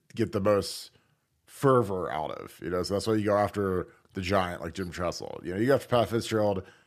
get the most fervor out of. You know, so that's why you go after the giant like Jim Trestle. You know, you go after Pat Fitzgerald,